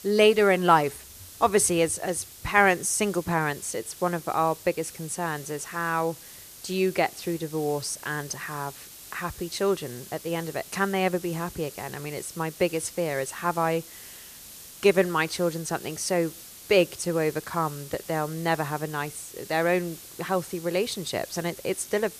later in life, obviously as as parents single parents it's one of our biggest concerns is how do you get through divorce and have happy children at the end of it? Can they ever be happy again i mean it's my biggest fear is have I Given my children something so big to overcome that they'll never have a nice, their own healthy relationships. And it, it's still a